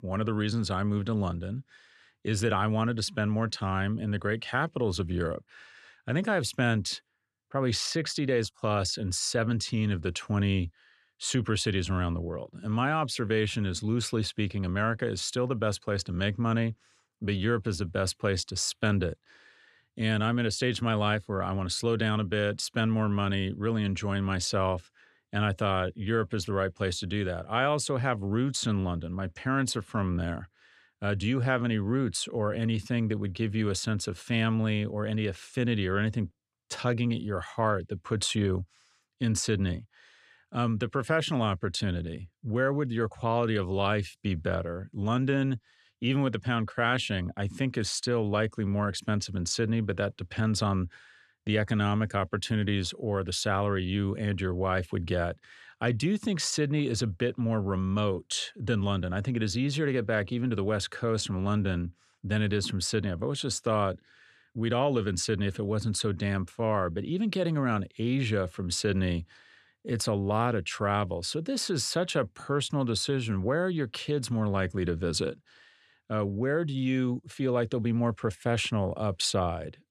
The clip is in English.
One of the reasons I moved to London is that I wanted to spend more time in the great capitals of Europe. I think I have spent probably 60 days plus in 17 of the 20 super cities around the world. And my observation is, loosely speaking, America is still the best place to make money, but Europe is the best place to spend it and i'm in a stage of my life where i want to slow down a bit spend more money really enjoying myself and i thought europe is the right place to do that i also have roots in london my parents are from there uh, do you have any roots or anything that would give you a sense of family or any affinity or anything tugging at your heart that puts you in sydney um, the professional opportunity where would your quality of life be better london even with the pound crashing, i think is still likely more expensive in sydney, but that depends on the economic opportunities or the salary you and your wife would get. i do think sydney is a bit more remote than london. i think it is easier to get back even to the west coast from london than it is from sydney. i've always just thought we'd all live in sydney if it wasn't so damn far. but even getting around asia from sydney, it's a lot of travel. so this is such a personal decision. where are your kids more likely to visit? Uh, where do you feel like there'll be more professional upside?